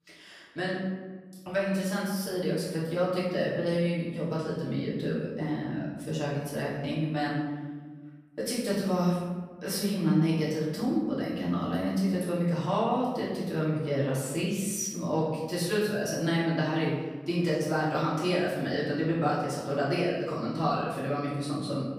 Men, vad intressant att säger det också för att jag tyckte, vi har ju jobbat lite med Youtube eh, för räkning, men jag tyckte att det var så himla negativt ton på den kanalen. Jag tyckte att det var mycket hat, jag tyckte att det var mycket rasism och till slut så var jag såhär, nej men det här är, ju, det är inte ens värt att hantera för mig, utan det blev bara att jag satt och raderade kommentarer, för det var mycket sånt som